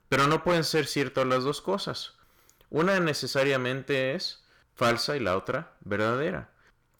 Pero no pueden ser ciertas las dos cosas. Una necesariamente es falsa y la otra verdadera.